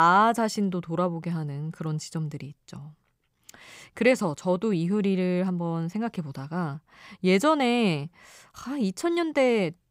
자신도 돌아보게 하는 그런 지점들이 있죠. 그래서 저도 이효리를 한번 생각해보다가 예전에 2000년대